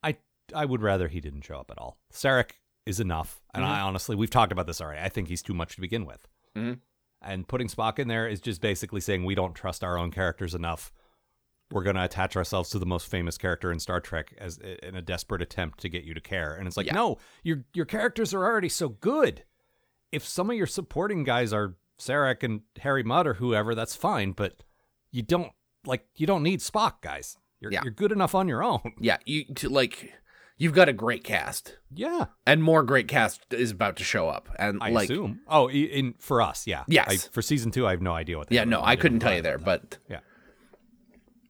I would rather he didn't show up at all. Sarek is enough, and mm-hmm. I honestly—we've talked about this already. I think he's too much to begin with. Mm-hmm. And putting Spock in there is just basically saying we don't trust our own characters enough. We're going to attach ourselves to the most famous character in Star Trek as in a desperate attempt to get you to care. And it's like, yeah. no, your your characters are already so good. If some of your supporting guys are Sarek and Harry Mudd or whoever, that's fine. But you don't like you don't need Spock, guys. You're yeah. you're good enough on your own. Yeah, you to like. You've got a great cast. Yeah, and more great cast is about to show up. And I like... assume, oh, in, in, for us, yeah, yes, I, for season two, I have no idea what. They yeah, mean. no, I, I couldn't tell you there, that. but yeah,